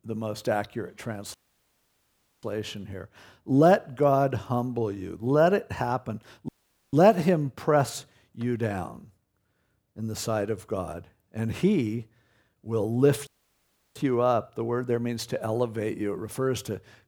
the most accurate translation here let god humble you let it happen let him press you down in the sight of god and he Will lift you up. The word there means to elevate you. It refers to